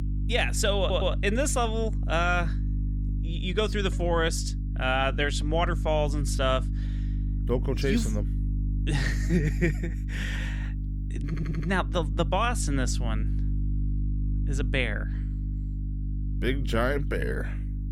yeah, so in this level, uh, you go through the forest. Uh, there's some waterfalls and stuff. Don't go chasing You've... them. now, the the boss in this one is a bear, big giant bear.